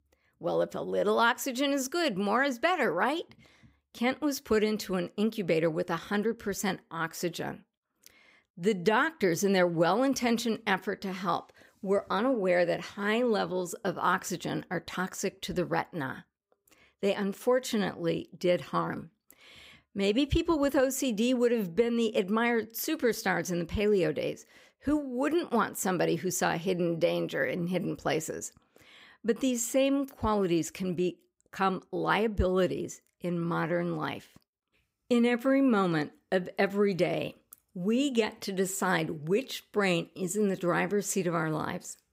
Well, if a little oxygen is good, more is better, right? Kent was put into an incubator with 100% oxygen. The doctors, in their well intentioned effort to help, were unaware that high levels of oxygen are toxic to the retina. They unfortunately did harm. Maybe people with OCD would have been the admired superstars in the paleo days. Who wouldn't want somebody who saw hidden danger in hidden places? But these same qualities can be, become liabilities. In modern life, in every moment of every day, we get to decide which brain is in the driver's seat of our lives